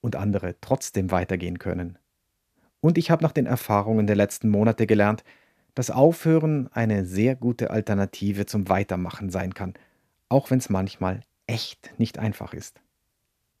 und andere trotzdem weitergehen können. Und ich habe nach den Erfahrungen der letzten Monate gelernt, dass Aufhören eine sehr gute Alternative zum Weitermachen sein kann, auch wenn es manchmal echt nicht einfach ist.